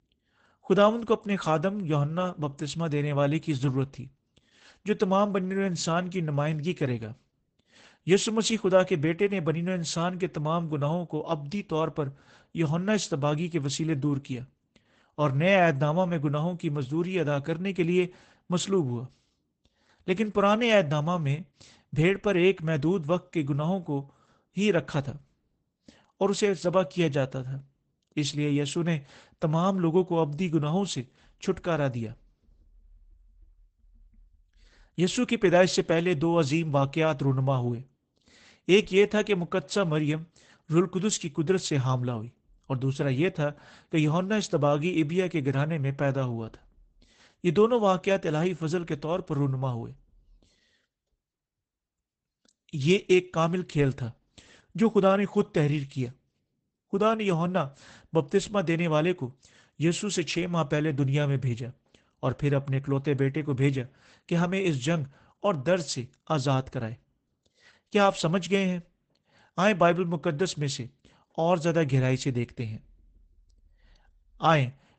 خداون کو اپنے خادم یہنا بپتسما دینے والے کی ضرورت تھی جو تمام بنو انسان کی نمائندگی کرے گا یسو مسیح خدا کے بیٹے نے بنین و انسان کے تمام گناہوں کو ابدی طور پر یوننا استباغی کے وسیلے دور کیا اور نئے اہد دامہ میں گناہوں کی مزدوری ادا کرنے کے لیے مصلوب ہوا لیکن پرانے اہد دامہ میں بھیڑ پر ایک محدود وقت کے گناہوں کو ہی رکھا تھا اور اسے ذبح کیا جاتا تھا اس لیے یسو نے تمام لوگوں کو ابدی گناہوں سے چھٹکارا دیا یسو کی پیدائش سے پہلے دو عظیم واقعات رونما ہوئے ایک یہ تھا کہ مقدسہ مریمس کی قدرت سے حاملہ ہوئی اور دوسرا یہ تھا کہ یحونا استباغی ایبیا کے گھرانے میں پیدا ہوا تھا یہ دونوں واقعات الہی فضل کے طور پر رونما ہوئے یہ ایک کامل کھیل تھا جو خدا نے خود تحریر کیا خدا نے یوننا بپتسمہ دینے والے کو یسو سے چھ ماہ پہلے دنیا میں بھیجا اور پھر اپنے اکلوتے بیٹے کو بھیجا کہ ہمیں اس جنگ اور درد سے آزاد کرائے کیا آپ سمجھ گئے ہیں آئیں بائبل مقدس میں سے اور زیادہ گہرائی سے دیکھتے ہیں آئیں